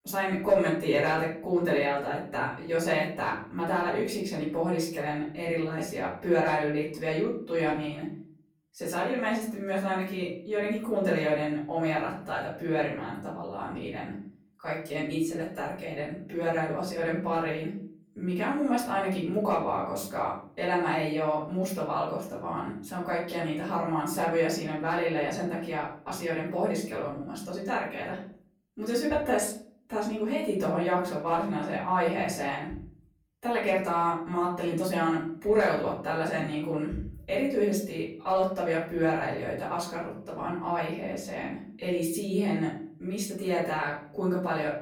Sain kommenttia eräältä kuuntelijalta, että jo se, että mä täällä yksikseni pohdiskelen erilaisia pyöräilyyn liittyviä juttuja, niin se saa ilmeisesti myös ainakin joidenkin kuuntelijoiden omia rattaita pyörimään tavallaan niiden kaikkien itselle tärkeiden pyöräilyasioiden pariin, mikä on mun mielestä ainakin mukavaa, koska elämä ei ole mustavalkoista, vaan se on kaikkia niitä harmaan sävyjä siinä välillä ja sen takia asioiden pohdiskelu on mun mielestä tosi tärkeää. Mutta jos hypättäisiin niinku taas heti tuohon jakson varsinaiseen aiheeseen, tällä kertaa mä ajattelin tosiaan pureutua tällaiseen niinku erityisesti aloittavia pyöräilijöitä askarruttavaan aiheeseen, eli siihen, Mistä tietää, kuinka paljon